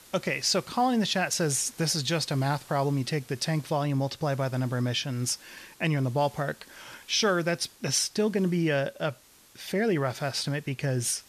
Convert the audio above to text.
okay so calling in the chat says this is just a math problem you take the tank volume multiply by the number of missions and you're in the ballpark sure that's, that's still going to be a, a fairly rough estimate because